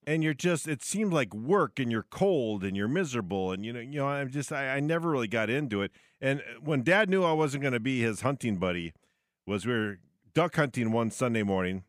and you're just it seemed like work and you're cold and you're miserable and you know you know I'm just, I just I never really got into it and when dad knew I wasn't going to be his hunting buddy was we we're duck hunting one sunday morning